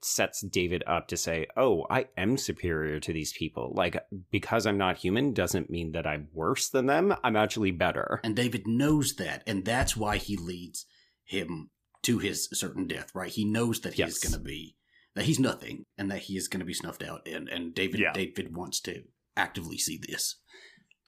sets David up to say, oh, I am superior to these people. Like, because I'm not human doesn't mean that I'm worse than them. I'm actually better. And David knows that, and that's why he leads him. To his certain death, right? He knows that he's he gonna be that he's nothing and that he is gonna be snuffed out. And and David yeah. David wants to actively see this.